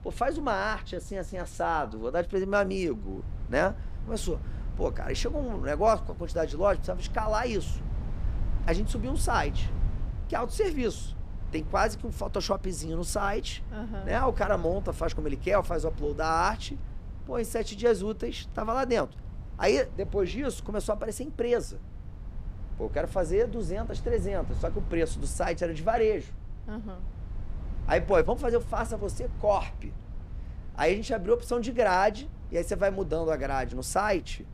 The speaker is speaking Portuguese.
pô faz uma arte assim assim assado vou dar de presente para meu amigo né começou Pô, cara, aí chegou um negócio com a quantidade de lojas, precisava escalar isso. A gente subiu um site, que é serviço. Tem quase que um Photoshopzinho no site, uhum. né? O cara monta, faz como ele quer, faz o upload da arte. Pô, em sete dias úteis, tava lá dentro. Aí, depois disso, começou a aparecer empresa. Pô, eu quero fazer 200, 300. Só que o preço do site era de varejo. Uhum. Aí, pô, vamos fazer o Faça Você corpe. Aí, a gente abriu a opção de grade e aí você vai mudando a grade no site,